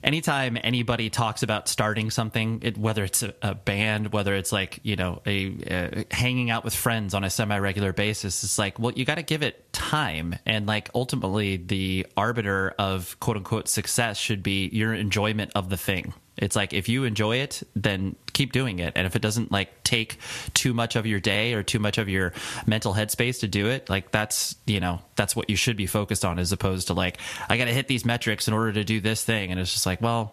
anytime anybody talks about starting something, it, whether it's a, a band, whether it's like you know, a, a hanging out with friends on a semi-regular basis, it's like well, you got to give it time, and like ultimately, the arbiter of quote unquote success. Should be your enjoyment of the thing. It's like if you enjoy it, then keep doing it. And if it doesn't like take too much of your day or too much of your mental headspace to do it, like that's, you know, that's what you should be focused on as opposed to like, I got to hit these metrics in order to do this thing. And it's just like, well,